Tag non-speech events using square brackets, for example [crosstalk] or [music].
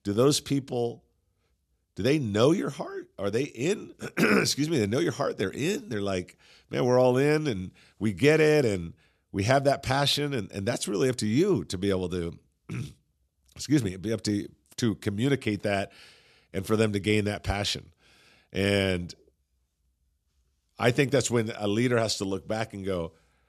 do those people do they know your heart? Are they in? [clears throat] excuse me, they know your heart. They're in. They're like, man, we're all in and we get it and we have that passion. And, and that's really up to you to be able to, [clears throat] excuse me, be up to, to communicate that and for them to gain that passion. And I think that's when a leader has to look back and go,